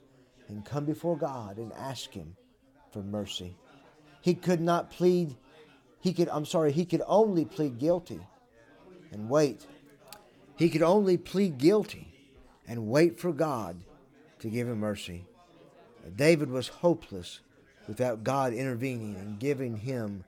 and come before God and ask Him for mercy. He could not plead, he could, I'm sorry, he could only plead guilty and wait. He could only plead guilty and wait for God to give him mercy david was hopeless without god intervening and giving him